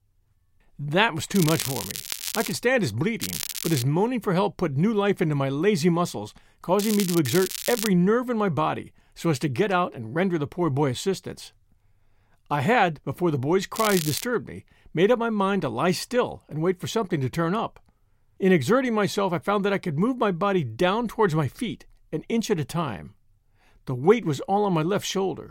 That was too much for me. I could stand his bleeding, but his moaning for help put new life into my lazy muscles, causing me to exert every nerve in my body so as to get out and render the poor boy assistance. I had, before the boys' cries disturbed me, made up my mind to lie still and wait for something to turn up. In exerting myself, I found that I could move my body down towards my feet an inch at a time. The weight was all on my left shoulder,